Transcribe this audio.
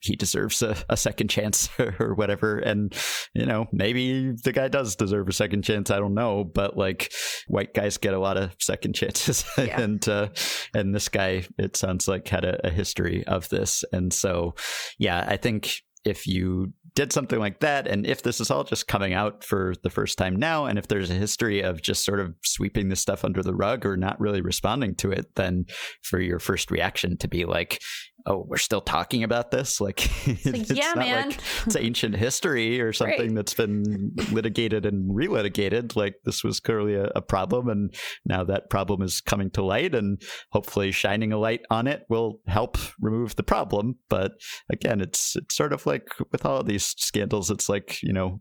he deserves a, a second chance or whatever. And, you know, maybe the guy does deserve a second chance. I don't know. But like, white guys get a lot of second chances. Yeah. and, uh, and this guy, it sounds like, had a, a history of this. And so, yeah, I think if you, did something like that. And if this is all just coming out for the first time now, and if there's a history of just sort of sweeping this stuff under the rug or not really responding to it, then for your first reaction to be like, oh, we're still talking about this. Like, it's, like, it's yeah, not man. like it's ancient history or something Great. that's been litigated and relitigated. Like, this was clearly a, a problem. And now that problem is coming to light. And hopefully shining a light on it will help remove the problem but again it's it's sort of like with all of these scandals it's like you know